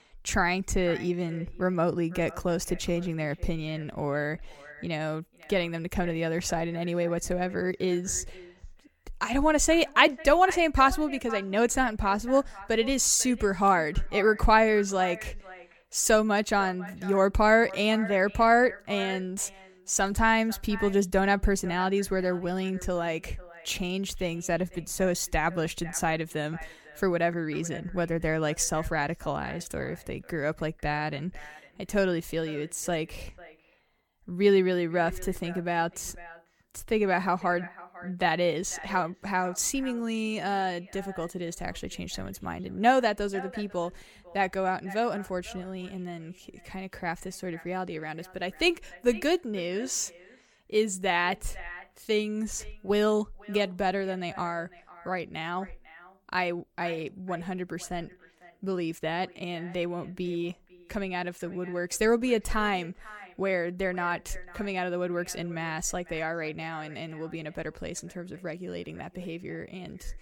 trying to even remotely get close to changing their opinion or you know getting them to come to the other side in any way whatsoever is i don't want to say i don't want to say impossible because i know it's not impossible but it is super hard it requires like so much on your part and their part and sometimes people just don't have personalities where they're willing to like change things that have been so established inside of them for whatever reason whether they're like self radicalized or if they grew up like that and i totally feel you it's like really really rough to think about to think about how hard that is how how seemingly uh difficult it is to actually change someone's mind and know that those are the people that go out and vote unfortunately and then c- kind of craft this sort of reality around us, but I think the good news is that things will get better than they are right now i i one hundred percent believe that, and they won't be coming out of the woodworks. There will be a time. Where they're not coming out of the woodworks in mass like they are right now and, and will be in a better place in terms of regulating that behavior and